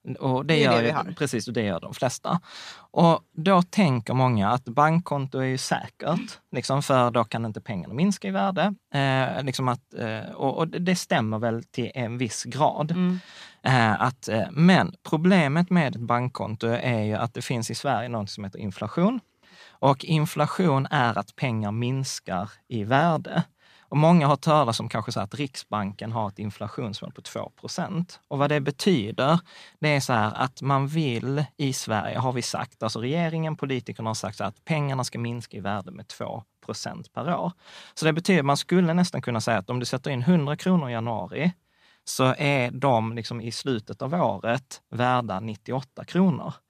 Och det, det är det ju, Precis, och det gör de flesta. Och Då tänker många att bankkonto är ju säkert, liksom för då kan inte pengarna minska i värde. Eh, liksom att, eh, och, och Det stämmer väl till en viss grad. Mm. Eh, att, eh, men problemet med ett bankkonto är ju att det finns i Sverige något som heter inflation. Och inflation är att pengar minskar i värde. Många har hört kanske om att Riksbanken har ett inflationsmål på 2 Och vad det betyder, det är så här att man vill i Sverige, har vi sagt, alltså regeringen, politikerna har sagt att pengarna ska minska i värde med 2 per år. Så det betyder, man skulle nästan kunna säga att om du sätter in 100 kronor i januari, så är de liksom i slutet av året värda 98 kronor.